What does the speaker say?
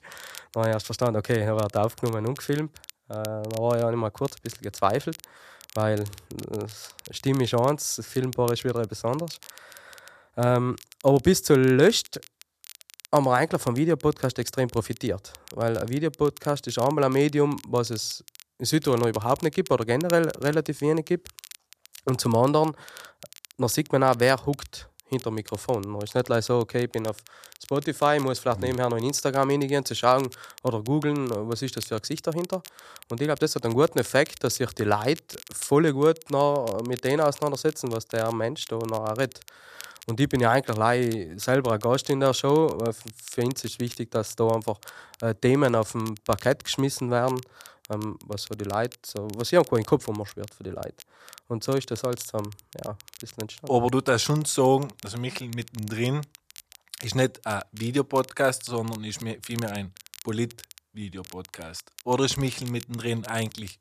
habe ich erst verstanden, okay, ich habe aufgenommen und gefilmt. Da war ich auch nicht mal kurz ein bisschen gezweifelt. Weil Stimme ist eins, Filmpark ist wieder etwas anderes. Aber bis zu Löscht haben wir eigentlich vom Videopodcast extrem profitiert. Weil ein Videopodcast ist einmal ein Medium, was es es der noch überhaupt nicht gibt oder generell relativ wenig gibt. Und zum anderen, da sieht man sieht auch, wer huckt hinter dem Mikrofon Man ist es nicht so, okay, ich bin auf Spotify, muss vielleicht nebenher noch in Instagram hingehen, zu schauen oder googeln, was ist das für ein Gesicht dahinter Und ich glaube, das hat einen guten Effekt, dass sich die Leute voll gut noch mit dem auseinandersetzen, was der Mensch da noch erredet. Und ich bin ja eigentlich selber ein Gast in der Show. Für uns ist es wichtig, dass da einfach Themen auf ein Parkett geschmissen werden. Um, was für so die Leute, so, was ich kein in im Kopf, Kopf immer schwer für die Leute. Und so ist das alles zusammen ja, ein bisschen Aber du darfst schon sagen, also Michel mittendrin ist nicht ein Videopodcast, sondern ist vielmehr viel mehr ein Polit-Videopodcast. Oder ist Michel mittendrin eigentlich